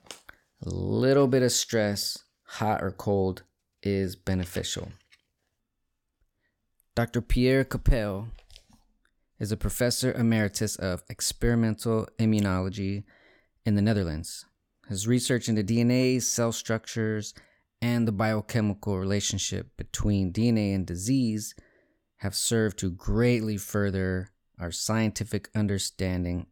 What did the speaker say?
A little bit of stress, Hot or cold is beneficial. Dr. Pierre Capel is a professor emeritus of experimental immunology in the Netherlands. His research into DNA, cell structures, and the biochemical relationship between DNA and disease have served to greatly further our scientific understanding